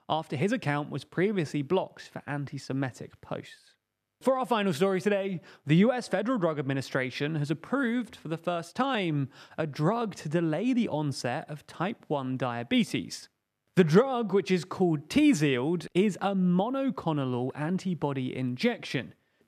after his account was previously blocked for anti Semitic posts. For our final story today, the US Federal Drug Administration has approved for the first time a drug to delay the onset of type 1 diabetes the drug which is called t is a monoclonal antibody injection